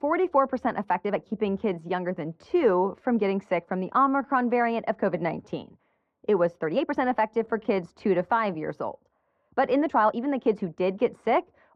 44% effective at keeping kids younger than two from getting sick from the Omicron variant of COVID 19. It was 38% effective for kids two to five years old. But in the trial, even the kids who did get sick